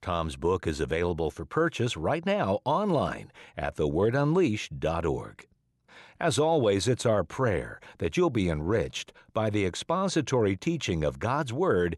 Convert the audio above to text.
Tom's book is available for purchase right now online at thewordunleashed.org as always it's our prayer that you'll be enriched by the expository teaching of god's word